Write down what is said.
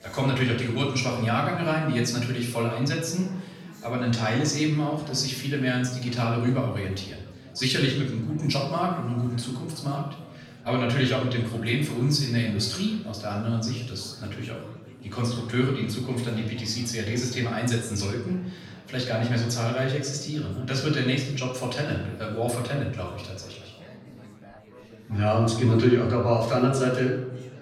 Da kommen natürlich auch die geburtenschwachen Jahrgänge rein, die jetzt natürlich voll einsetzen, aber ein Teil ist eben auch, dass sich viele mehr ins Digitale rüber orientieren. Sicherlich mit einem guten Jobmarkt und einem guten Zukunftsmarkt, aber natürlich auch mit dem Problem für uns in der Industrie, aus der anderen Sicht, das natürlich auch. Die Konstrukteure, die in Zukunft dann die PTC CAD-Systeme einsetzen sollten, vielleicht gar nicht mehr so zahlreich existieren. Das wird der nächste Job for Talent, äh, War for Talent, glaube ich tatsächlich. Ja, und es geht natürlich auch. Aber auf der anderen Seite